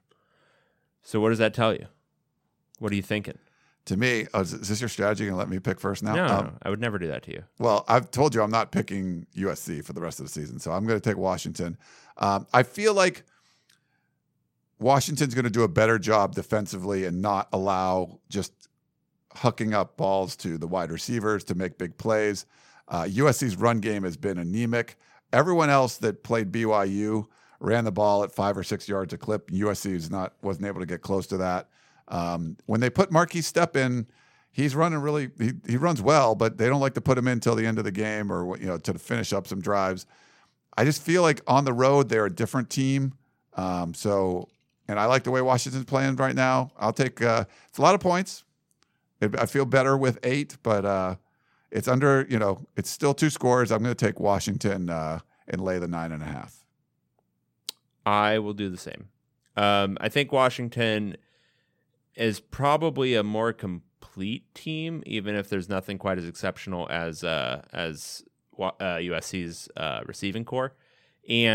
So what does that tell you? What are you thinking? to me oh, is this your strategy going to let me pick first now no, uh, no, i would never do that to you well i've told you i'm not picking usc for the rest of the season so i'm going to take washington um, i feel like washington's going to do a better job defensively and not allow just hooking up balls to the wide receivers to make big plays uh, usc's run game has been anemic everyone else that played byu ran the ball at five or six yards a clip usc's not wasn't able to get close to that um, when they put Marquis step in, he's running really, he, he runs well, but they don't like to put him in until the end of the game or, you know, to finish up some drives. i just feel like on the road, they're a different team. Um, so, and i like the way washington's playing right now. i'll take, uh, it's a lot of points. i feel better with eight, but uh, it's under, you know, it's still two scores. i'm going to take washington uh, and lay the nine and a half. i will do the same. Um, i think washington, is probably a more complete team, even if there's nothing quite as exceptional as uh, as uh, USC's uh, receiving core,